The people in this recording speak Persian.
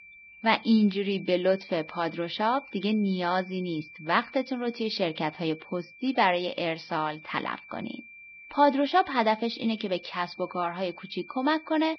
و اینجوری به لطف پادروشاپ دیگه نیازی نیست وقتتون رو توی شرکت های پستی برای ارسال تلف کنید. پادروشاپ هدفش اینه که به کسب و کارهای کوچیک کمک کنه